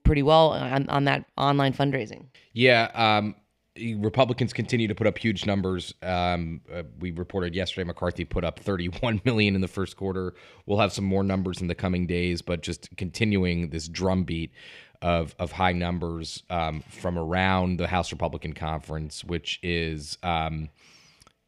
pretty well on, on that online fundraising yeah um Republicans continue to put up huge numbers. Um, uh, we reported yesterday McCarthy put up 31 million in the first quarter. We'll have some more numbers in the coming days, but just continuing this drumbeat of of high numbers um, from around the House Republican Conference, which is, um,